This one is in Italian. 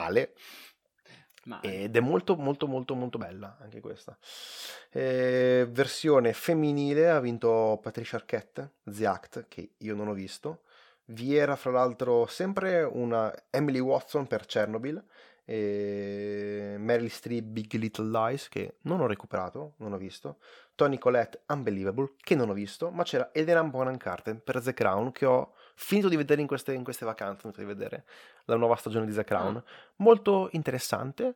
Ma... ed è molto molto molto molto bella anche questa eh, versione femminile ha vinto Patricia Arquette The Act che io non ho visto vi era fra l'altro sempre una Emily Watson per Chernobyl e Meryl Streep Big Little Lies che non ho recuperato non ho visto Tony Collette Unbelievable che non ho visto ma c'era Edelman Bonham Carter per The Crown che ho finito di vedere in queste, in queste vacanze finito di vedere la nuova stagione di The Crown molto interessante,